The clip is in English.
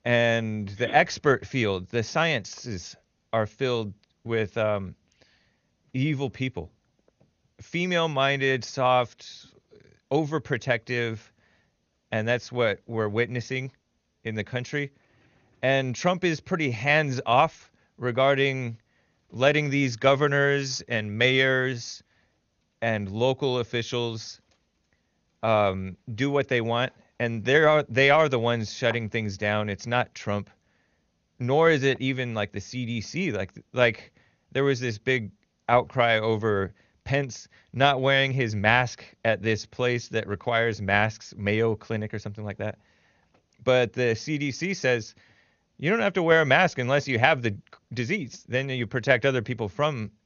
And the expert field, the sciences are filled with um, evil people. Female minded, soft, overprotective. And that's what we're witnessing in the country. And Trump is pretty hands off regarding letting these governors and mayors. And local officials um, do what they want, and they are they are the ones shutting things down. It's not Trump, nor is it even like the CDC. Like like there was this big outcry over Pence not wearing his mask at this place that requires masks, Mayo Clinic or something like that. But the CDC says you don't have to wear a mask unless you have the disease. Then you protect other people from